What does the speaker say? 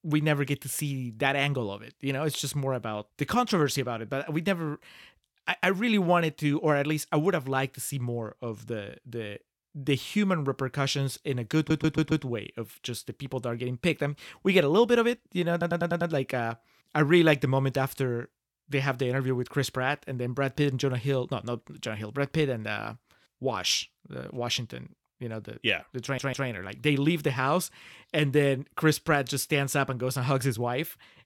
we never get to see that angle of it you know it's just more about the controversy about it but we never I, I really wanted to or at least i would have liked to see more of the the the human repercussions in a good way of just the people that are getting picked I and mean, we get a little bit of it you know like uh i really like the moment after they have the interview with chris pratt and then brad pitt and jonah hill no, not jonah hill brad pitt and uh wash uh, washington you know the yeah. the trainer like they leave the house and then chris pratt just stands up and goes and hugs his wife